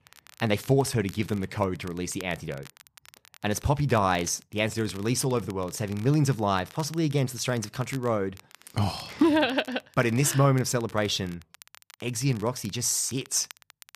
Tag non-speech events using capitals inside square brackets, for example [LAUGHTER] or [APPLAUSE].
and they force her to give them the code to release the antidote. And as Poppy dies, the antidote is released all over the world, saving millions of lives, possibly against the strains of Country Road. [SIGHS] but in this moment of celebration, Eggsy and Roxy just sit,